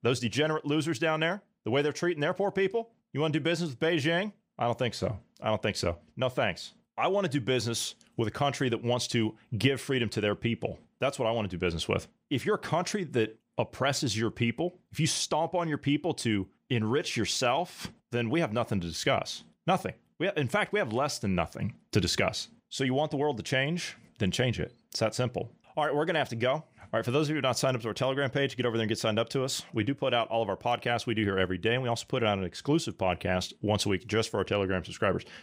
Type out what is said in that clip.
Those degenerate losers down there? The way they're treating their poor people? You want to do business with Beijing? I don't think so. I don't think so. No thanks. I want to do business with a country that wants to give freedom to their people. That's what I want to do business with. If you're a country that oppresses your people, if you stomp on your people to enrich yourself, then we have nothing to discuss. Nothing. We ha- In fact, we have less than nothing to discuss. So you want the world to change? Then change it. It's that simple. All right, we're going to have to go. All right, for those of you who have not signed up to our Telegram page, get over there and get signed up to us. We do put out all of our podcasts. We do here every day. And we also put out an exclusive podcast once a week just for our Telegram subscribers.